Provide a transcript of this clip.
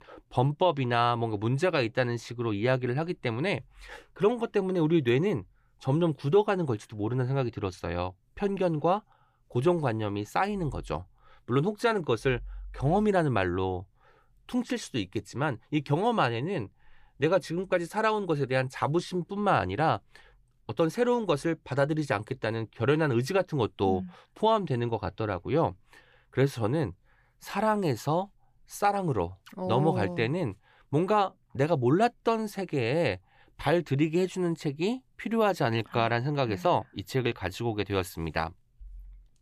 범법이나 뭔가 문제가 있다는 식으로 이야기를 하기 때문에 그런 것 때문에 우리 뇌는 점점 굳어가는 걸지도 모르는 생각이 들었어요. 편견과 고정관념이 쌓이는 거죠. 물론 혹지 않은 것을 경험이라는 말로 퉁칠 수도 있겠지만 이 경험 안에는 내가 지금까지 살아온 것에 대한 자부심뿐만 아니라 어떤 새로운 것을 받아들이지 않겠다는 결연한 의지 같은 것도 음. 포함되는 것 같더라고요 그래서 저는 사랑에서 사랑으로 오. 넘어갈 때는 뭔가 내가 몰랐던 세계에 발 들이게 해주는 책이 필요하지 않을까라는 음. 생각에서 이 책을 가지고 오게 되었습니다.